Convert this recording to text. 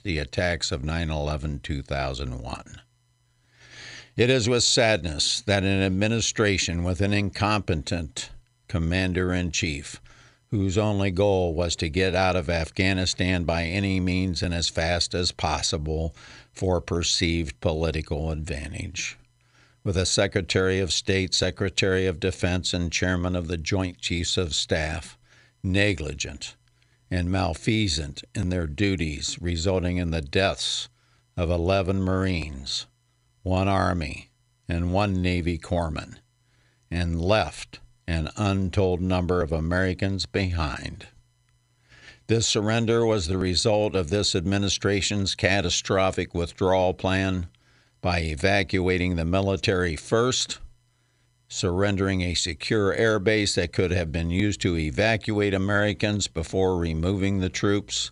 the attacks of 9/11, 2001. It is with sadness that an administration with an incompetent commander in chief whose only goal was to get out of Afghanistan by any means and as fast as possible for perceived political advantage, with a Secretary of State, Secretary of Defense, and Chairman of the Joint Chiefs of Staff negligent and malfeasant in their duties, resulting in the deaths of 11 Marines. One Army, and one Navy corpsman, and left an untold number of Americans behind. This surrender was the result of this administration's catastrophic withdrawal plan by evacuating the military first, surrendering a secure air base that could have been used to evacuate Americans before removing the troops.